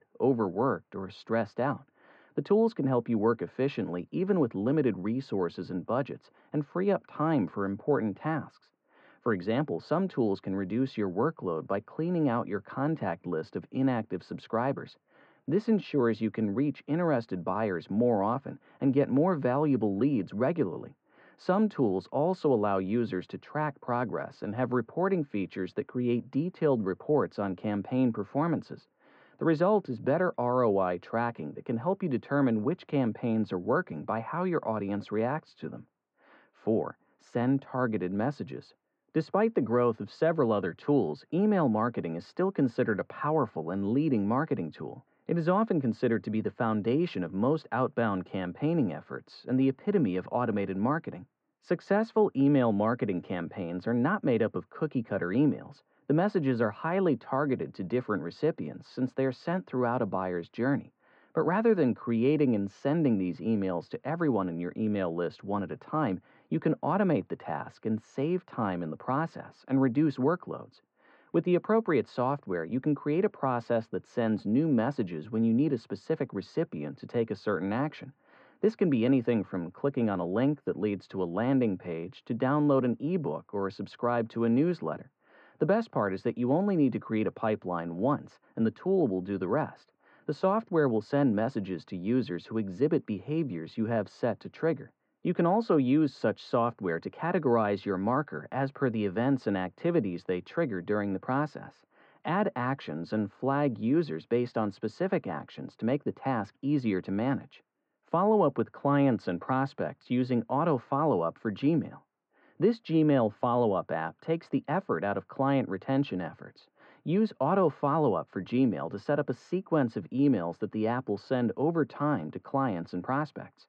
overworked, or stressed out. The tools can help you work efficiently even with limited resources and budgets and free up time for important tasks. For example, some tools can reduce your workload by cleaning out your contact list of inactive subscribers. This ensures you can reach interested buyers more often and get more valuable leads regularly. Some tools also allow users to track progress and have reporting features that create detailed reports on campaign performances. The result is better ROI tracking that can help you determine which campaigns are working by how your audience reacts to them. 4. Send targeted messages Despite the growth of several other tools, email marketing is still considered a powerful and leading marketing tool. It is often considered to be the foundation of most outbound campaigning efforts and the epitome of automated marketing. Successful email marketing campaigns are not made up of cookie cutter emails. The messages are highly targeted to different recipients since they are sent throughout a buyer's journey. But rather than creating and sending these emails to everyone in your email list one at a time, you can automate the task and save time in the process and reduce workloads. With the appropriate software, you can create a process that sends new messages when you need a specific recipient to take a certain action. This can be anything from clicking on a link that leads to a landing page to download an ebook or subscribe to a newsletter. The best part is that you only need to create a pipeline once, and the tool will do the rest. The software will send messages to users who exhibit behaviors you have set to trigger. You can also use such software to categorize your marker as per the events and activities they trigger during the process. Add actions and flag users based on specific actions to make the task easier to manage. Follow up with clients and prospects using Auto Follow Up for Gmail. This Gmail follow up app takes the effort out of client retention efforts. Use Auto Follow Up for Gmail to set up a sequence of emails that the app will send over time to clients and prospects.